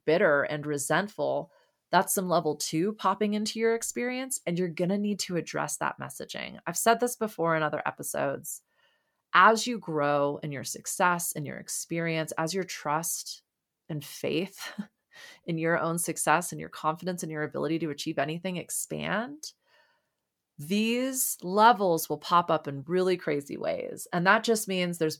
bitter and resentful, that's some level two popping into your experience, and you're going to need to address that messaging. I've said this before in other episodes as you grow in your success and your experience, as your trust and faith in your own success and your confidence and your ability to achieve anything expand, these levels will pop up in really crazy ways. And that just means there's